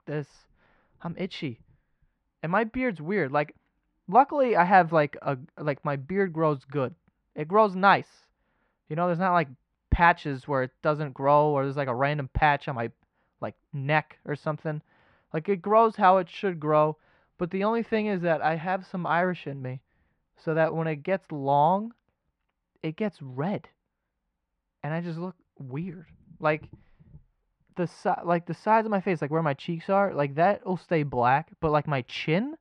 this. I'm itchy." And my beard's weird like Luckily I have like a like my beard grows good. It grows nice. You know, there's not like patches where it doesn't grow or there's like a random patch on my like neck or something. Like it grows how it should grow, but the only thing is that I have some Irish in me so that when it gets long, it gets red. And I just look weird. Like the si- like the sides of my face, like where my cheeks are, like that'll stay black, but like my chin